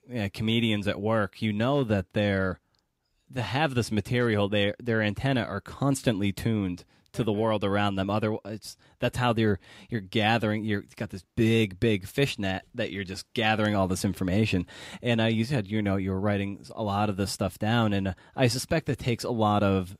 you know, comedians at work, you know that they're they have this material. their Their antenna are constantly tuned. To the world around them, otherwise that's how they're, you're gathering. You've got this big big fish net that you're just gathering all this information. And I uh, you said you know you're writing a lot of this stuff down, and uh, I suspect it takes a lot of